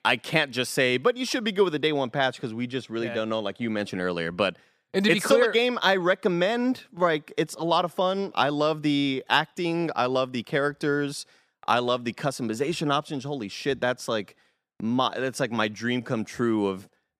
i can't just say but you should be good with a day one patch because we just really yeah. don't know like you mentioned earlier but it's clear, still a game i recommend like it's a lot of fun i love the acting i love the characters i love the customization options holy shit that's like my, it's like my dream come true of